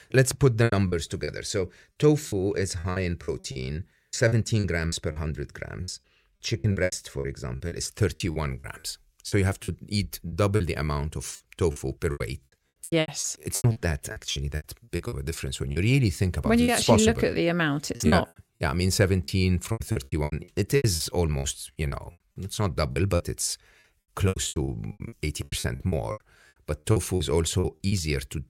Let's put the numbers together. So tofu is high in protein, seventeen grams per hundred grams. Chicken breast, for example, is thirty-one grams. So you have to eat double the amount of tofu per weight yes, it's not that actually that big of a difference when you really think about it. when you it, actually look at the amount, it's yeah. not. yeah, i mean, 17 from 31. it is almost, you know, it's not double, but it's close to 80% more. but tofu is also easier to